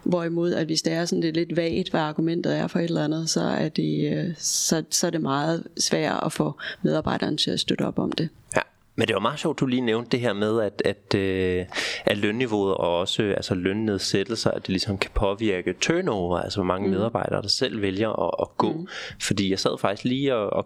hvorimod at hvis det er sådan det er lidt vagt, hvad argumentet er for et eller andet, så er det, øh, så, så er det meget sværere at få medarbejderne til at støtte op om det. Men det var meget sjovt, du lige nævnte det her med, at, at, at lønniveauet og også altså lønnedsættelser at det ligesom kan påvirke turnover, altså hvor mange mm. medarbejdere, der selv vælger at, at gå. Mm. Fordi jeg sad faktisk lige og, og